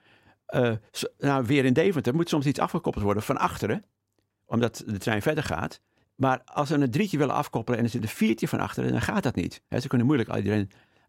Uh, nou, weer in Deventer moet soms iets afgekoppeld worden van achteren. Omdat de trein verder gaat. Maar als we een drietje willen afkoppelen en er zit een viertje van achteren, dan gaat dat niet. He, ze kunnen moeilijk iedereen